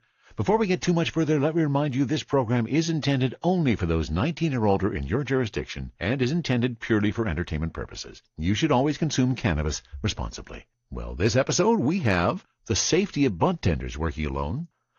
Before we get too much further, let me remind you this program is intended only for those nineteen or older in your jurisdiction and is intended purely for entertainment purposes. You should always consume cannabis responsibly. Well, this episode we have The Safety of Butt Tenders Working Alone,